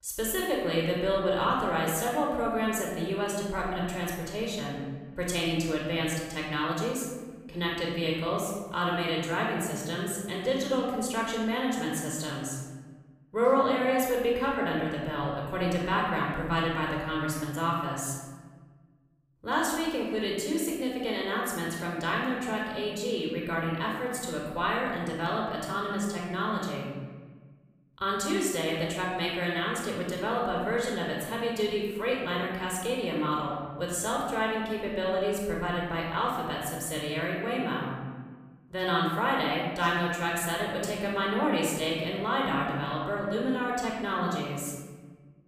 Specifically, the bill would authorize several programs at the U.S. Department of Transportation pertaining to advanced technologies, connected vehicles, automated driving systems, and digital construction management systems. Rural areas would be covered under the bill, according to background provided by the Congressman's office. Last week included two significant announcements from Daimler Truck AG regarding efforts to acquire and develop autonomous technology. On Tuesday, the truck maker announced it would develop a version of its heavy duty Freightliner Cascadia model with self driving capabilities provided by Alphabet subsidiary Waymo. Then on Friday, Daimler Truck said it would take a minority stake in LiDAR developer Luminar Technologies.